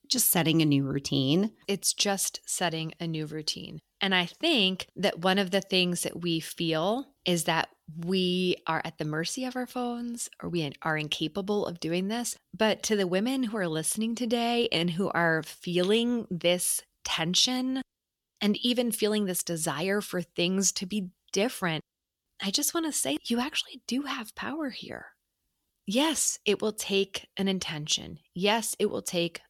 Just setting a new routine. It's just setting a new routine. And I think that one of the things that we feel is that we are at the mercy of our phones or we are incapable of doing this. But to the women who are listening today and who are feeling this tension and even feeling this desire for things to be different. I just want to say you actually do have power here. Yes, it will take an intention. Yes, it will take